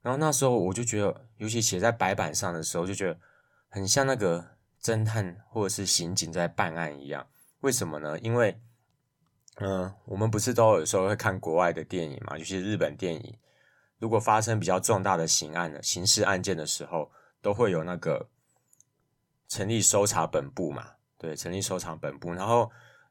然后那时候我就觉得，尤其写在白板上的时候，就觉得很像那个侦探或者是刑警在办案一样。为什么呢？因为嗯、呃，我们不是都有时候会看国外的电影嘛？尤其是日本电影，如果发生比较重大的刑案的刑事案件的时候，都会有那个成立搜查本部嘛？对，成立搜查本部，然后